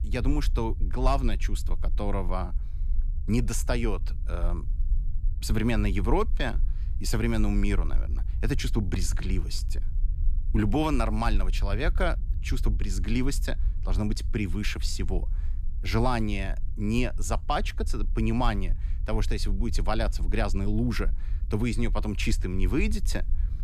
Я думаю, что главное чувство которого достает э, современной европе и современному миру наверное это чувство брезгливости у любого нормального человека чувство брезгливости должно быть превыше всего желание не запачкаться понимание того что если вы будете валяться в грязные лужи то вы из нее потом чистым не выйдете